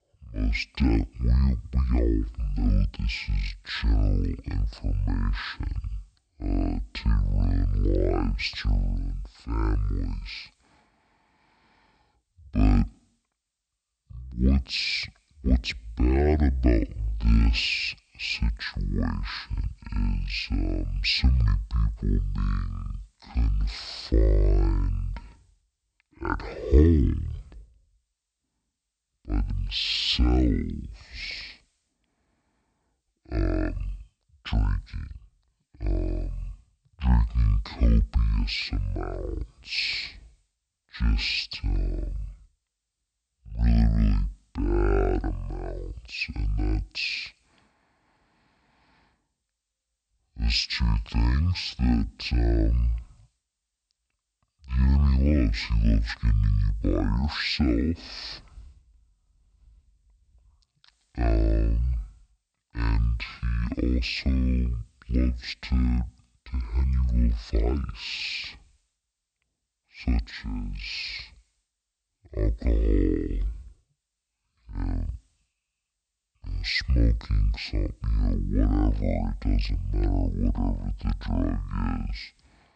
most death. We, we all know this is general information uh, to ruin lives, to ruin families. But. What's what's bad about this situation is um, so many people being confined at home by themselves, um, drinking um, drinking copious amounts, just um, really really bad amounts, and that's those two things that um, the enemy loves. He loves getting you by yourself, um, and he also loves to to hand you a vice, such as alcohol. You know, you know, smoking something, you know, whatever, it doesn't matter, whatever the drug is,